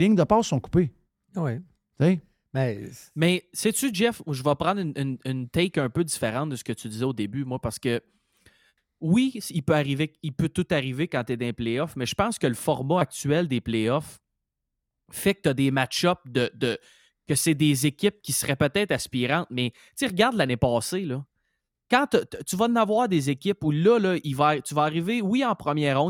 lignes de passes sont coupées. Oui. Tu sais? Mais sais-tu, Jeff, où je vais prendre une, une, une take un peu différente de ce que tu disais au début, moi, parce que oui, il peut arriver, il peut tout arriver quand tu es dans les playoffs, mais je pense que le format actuel des playoffs fait que tu as des match-ups de, de que c'est des équipes qui seraient peut-être aspirantes. Mais tu regarde l'année passée, là. Quand t'as, t'as, t'as, tu vas en avoir des équipes où là, là va, Tu vas arriver, oui, en première